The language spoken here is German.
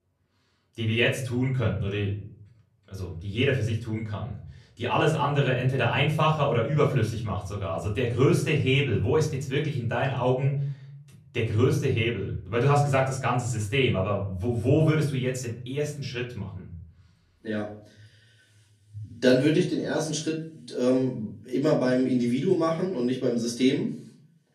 die wir jetzt tun könnten oder die, also die jeder für sich tun kann, die alles andere entweder einfacher oder überflüssig macht, sogar, also der größte Hebel, wo ist jetzt wirklich in deinen Augen der größte Hebel? Weil du hast gesagt, das ganze System, aber wo, wo würdest du jetzt den ersten Schritt machen? Ja. Dann würde ich den ersten Schritt ähm, immer beim Individuum machen und nicht beim System.